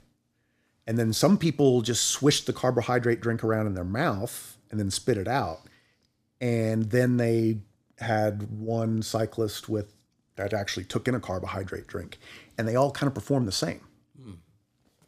and then some people just swished the carbohydrate drink around in their mouth and then spit it out, and then they had one cyclist with that actually took in a carbohydrate drink, and they all kind of performed the same.